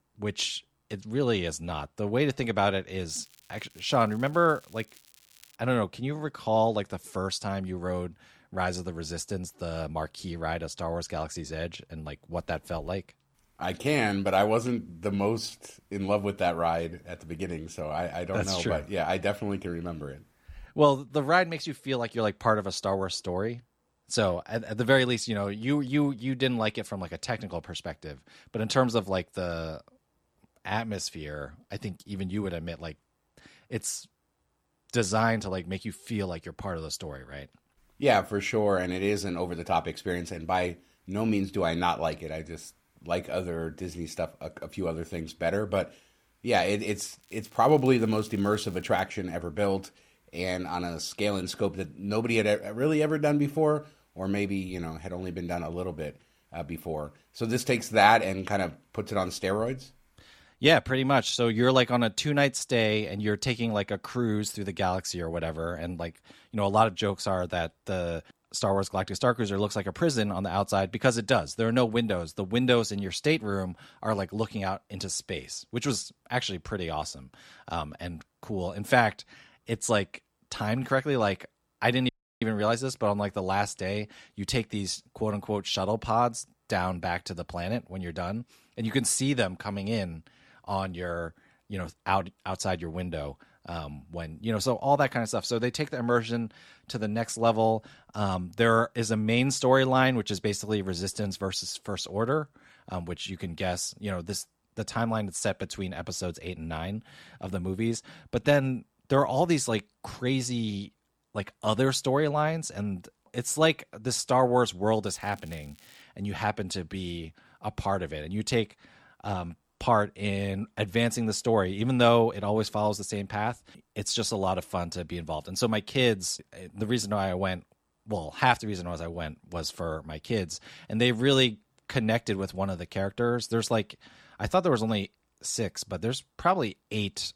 which it really is not the way to think about it is actually sean remember like i don't know can you recall like the first time you rode rise of the resistance the marquee ride of star wars galaxy's edge and like what that felt like I can, but I wasn't the most in love with that ride at the beginning, so I, I don't That's know. True. But yeah, I definitely can remember it. Well, the ride makes you feel like you're like part of a Star Wars story. So at, at the very least, you know, you you you didn't like it from like a technical perspective, but in terms of like the atmosphere, I think even you would admit like it's designed to like make you feel like you're part of the story, right? Yeah, for sure. And it is an over the top experience, and by no means do I not like it. I just. Like other Disney stuff, a, a few other things better. But yeah, it, it's, it's probably the most immersive attraction ever built and on a scale and scope that nobody had ever, really ever done before, or maybe, you know, had only been done a little bit uh, before. So this takes that and kind of puts it on steroids. Yeah, pretty much. So you're like on a two night stay and you're taking like a cruise through the galaxy or whatever. And like, you know, a lot of jokes are that the star wars galactic star cruiser looks like a prison on the outside because it does there are no windows the windows in your stateroom are like looking out into space which was actually pretty awesome um, and cool in fact it's like timed correctly like i didn't even realize this but on like the last day you take these quote-unquote shuttle pods down back to the planet when you're done and you can see them coming in on your you know out outside your window um, when you know, so all that kind of stuff, so they take the immersion to the next level. Um, there is a main storyline, which is basically resistance versus first order. Um, which you can guess, you know, this the timeline is set between episodes eight and nine of the movies, but then there are all these like crazy, like other storylines, and it's like this Star Wars world is happening, and you happen to be a part of it, and you take, um, part in advancing the story even though it always follows the same path it's just a lot of fun to be involved and so my kids the reason why i went well half the reason was i went was for my kids and they really connected with one of the characters there's like i thought there was only six but there's probably eight